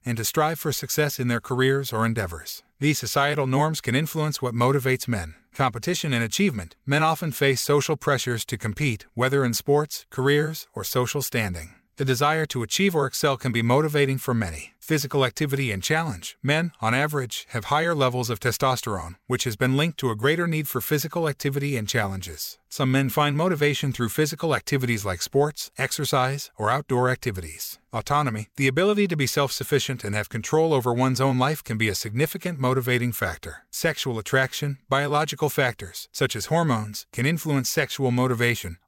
and to strive for success in their careers or endeavors. These societal norms can influence what motivates men. Competition and achievement. Men often face social pressures to compete, whether in sports, careers, or social standing. The desire to achieve or excel can be motivating for many. Physical activity and challenge. Men, on average, have higher levels of testosterone, which has been linked to a greater need for physical activity and challenges. Some men find motivation through physical activities like sports, exercise, or outdoor activities. Autonomy, the ability to be self sufficient and have control over one's own life, can be a significant motivating factor. Sexual attraction, biological factors, such as hormones, can influence sexual motivation,